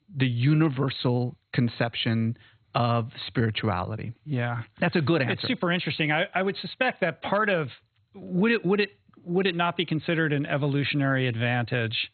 the universal conception of spirituality. Yeah, that's a good answer. It's super interesting. I, I would suspect that part of would it would it would it not be considered an evolutionary advantage.